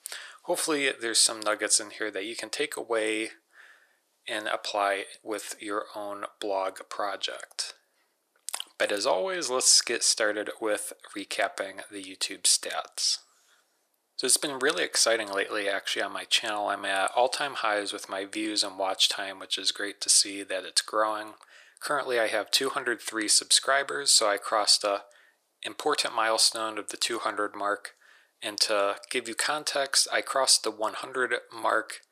Hopefully, there's some nuggets in here that you can take away and apply with your own blog project. But as always, let's get started with recapping the YouTube stats. So it's been really exciting lately actually on my channel. I'm at all-time highs with my views and watch time, which is great to see that it's growing. Currently, I have 203 subscribers, so I crossed a important milestone of the 200 mark. And to give you context, I crossed the 100 mark